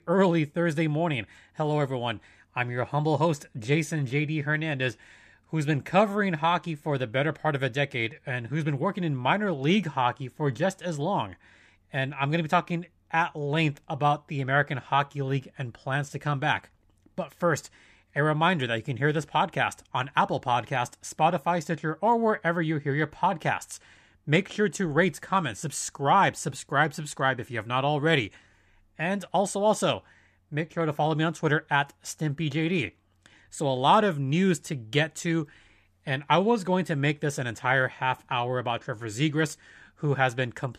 early thursday morning hello everyone i'm your humble host jason jd hernandez who's been covering hockey for the better part of a decade and who's been working in minor league hockey for just as long and i'm going to be talking at length about the american hockey league and plans to come back but first a reminder that you can hear this podcast on apple podcast spotify stitcher or wherever you hear your podcasts make sure to rate comment subscribe subscribe subscribe if you have not already and also also make sure to follow me on twitter at stimpyjd so a lot of news to get to and I was going to make this an entire half hour about Trevor Zegras who has been